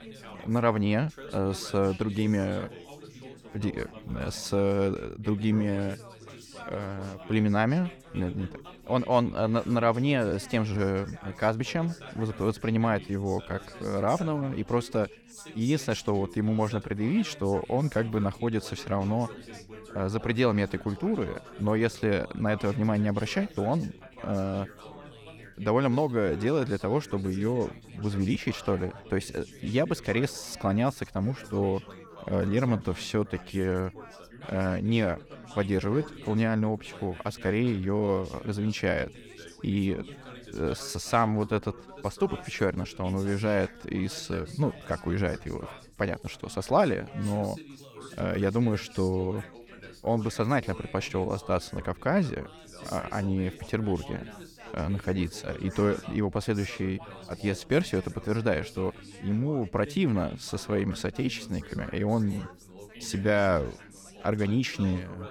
наравне с другими с другими племенами он он наравне с тем же казбичем воспринимает его как равного и просто единственное что вот ему можно предъявить что он как бы находится все равно за пределами этой культуры но если на это внимание не обращать то он довольно много делает для того, чтобы ее возвеличить, что ли. То есть я бы скорее склонялся к тому, что Лермонтов все-таки не поддерживает колониальную оптику, а скорее ее развенчает. И сам вот этот поступок печально, что он уезжает из... Ну, как уезжает его? Понятно, что сослали, но я думаю, что он бы сознательно предпочтел остаться на Кавказе, а не в Петербурге находиться и то его последующий отъезд в Персию это подтверждает, что ему противно со своими соотечественниками и он себя органичнее